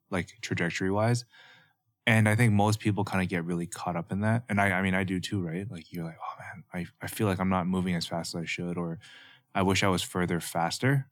like trajectory-wise. And I think most people kind of get really caught up in that. And I I mean I do too, right? Like you're like, oh man, I, I feel like I'm not moving as fast as I should, or I wish I was further faster.